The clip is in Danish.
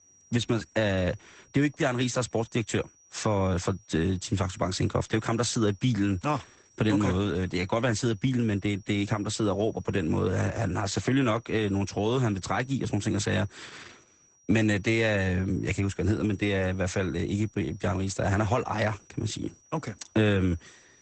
hvis man, øh, det er jo ikke Bjørn Ries, der er sportsdirektør for, for øh, Team Saxo Bank Tinkoff. Det er jo ham, der sidder i bilen. Nå. På den okay. måde. Det kan godt være, at han sidder i bilen, men det, det er ikke ham, der sidder og råber på den måde. Han har selvfølgelig nok nogle tråde, han vil trække i og sådan nogle ting og sager. Men det er, jeg kan ikke huske, hvad han hedder, men det er i hvert fald ikke Bjørn Ries, der er. Han er ejer kan man sige. Okay. Øhm,